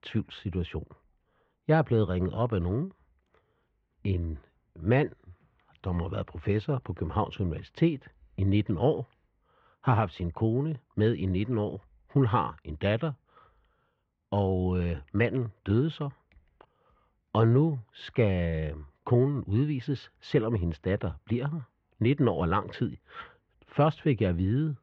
tvivlssituation. Jeg er blevet ringet op af nogen. En mand, der må have været professor på Københavns Universitet i 19 år, har haft sin kone med i 19 år, hun har en datter, og manden døde så, og nu skal konen udvises, selvom hendes datter bliver her. 19 år er lang tid. Først fik jeg at vide,